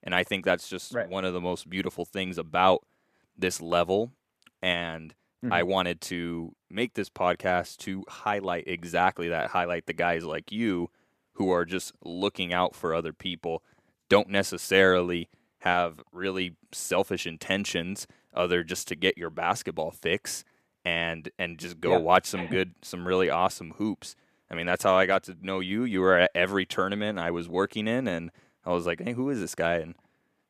and i think that's just right. one of the most beautiful things about this level and mm-hmm. I wanted to make this podcast to highlight exactly that highlight the guys like you who are just looking out for other people don't necessarily have really selfish intentions other than just to get your basketball fix and, and just go yeah. watch some good, some really awesome hoops. I mean, that's how I got to know you. You were at every tournament I was working in and I was like, Hey, who is this guy? And